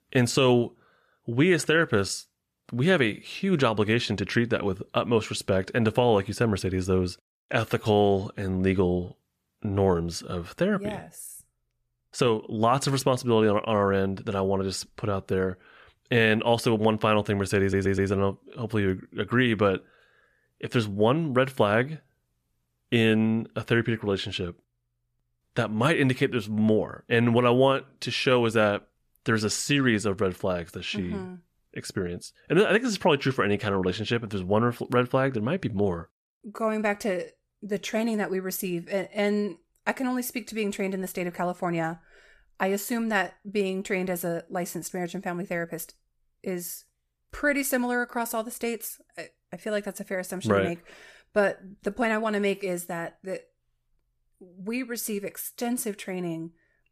and so we as therapists we have a huge obligation to treat that with utmost respect and to follow like you said Mercedes those ethical and legal norms of therapy yes so lots of responsibility on our end that I want to just put out there and also one final thing, Mercedes. I know hopefully you agree, but if there's one red flag in a therapeutic relationship, that might indicate there's more. And what I want to show is that there's a series of red flags that she mm-hmm. experienced. And I think this is probably true for any kind of relationship. If there's one red flag, there might be more. Going back to the training that we receive, and I can only speak to being trained in the state of California. I assume that being trained as a licensed marriage and family therapist. Is pretty similar across all the states. I, I feel like that's a fair assumption right. to make. But the point I want to make is that, that we receive extensive training